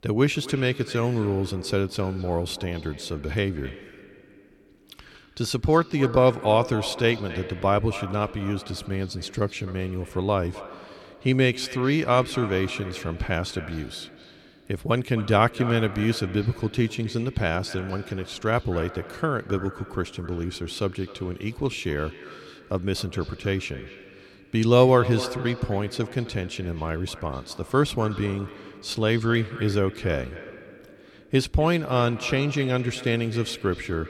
that wishes to make its own rules and set its own moral standards of behavior. To support the above author's statement that the Bible should not be used as man's instruction manual for life, he makes three observations from past abuse. If one can document abuse of biblical teachings in the past, then one can extrapolate that current biblical Christian beliefs are subject to an equal share of misinterpretation. Below are his three points of contention in my response. The first one being slavery is okay. His point on changing understandings of scripture